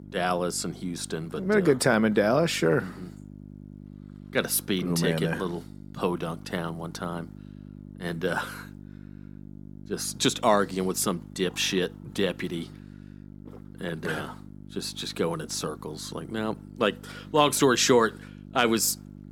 dallas and houston but have had a uh, good time in dallas sure got a speeding ticket a little po-dunk town one time and uh, just just arguing with some dipshit deputy and uh, just just going in circles, like now. Like long story short, I was